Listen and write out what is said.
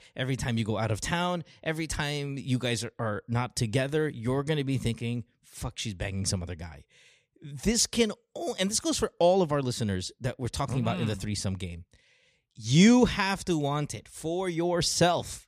every time you go out of town, every time you guys are, are not together, you're gonna be thinking, fuck, she's banging some other guy. This can, only, and this goes for all of our listeners that we're talking about in the threesome game. You have to want it for yourself.